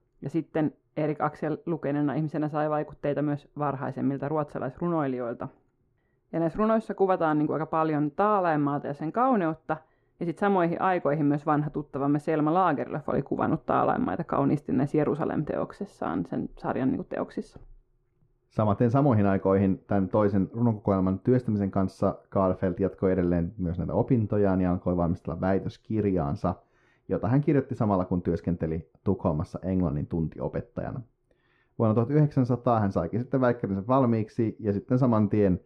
Ja sitten Erik Axel lukenena ihmisenä sai vaikutteita myös varhaisemmilta ruotsalaisrunoilijoilta. Ja näissä runoissa kuvataan niin kuin aika paljon taalemaa ja sen kauneutta. Ja sitten samoihin aikoihin myös vanha tuttavamme Selma Lagerlöf oli kuvannut taalemaa kauniisti näissä jerusalem teoksissaan sen sarjan niin kuin teoksissa. Samaten samoihin aikoihin tämän toisen runokokoelman työstämisen kanssa Feld jatkoi edelleen myös näitä opintojaan ja alkoi valmistella väitöskirjaansa, jota hän kirjoitti samalla kun työskenteli Tukholmassa englannin tuntiopettajana. Vuonna 1900 hän saikin sitten väikkärinsä valmiiksi ja sitten saman tien